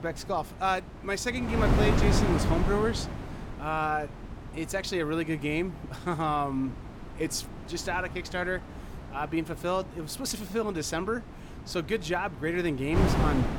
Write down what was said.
Beck's Golf. Uh, my second game I played, Jason, was Homebrewers. Uh, it's actually a really good game. Um, it's just out of Kickstarter, uh, being fulfilled. It was supposed to fulfill in December, so good job, Greater Than Games, on